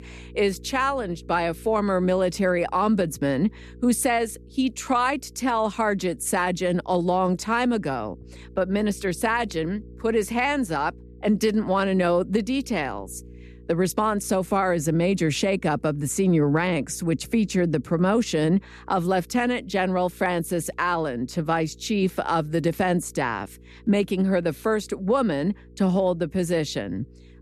is challenged by a former military ombudsman who says he tried to tell Harjit Sajjan a long time ago, but Minister Sajjan put his hands up and didn't want to know the details. The response so far is a major shakeup of the senior ranks which featured the promotion of Lieutenant General Francis Allen to Vice Chief of the Defence Staff making her the first woman to hold the position.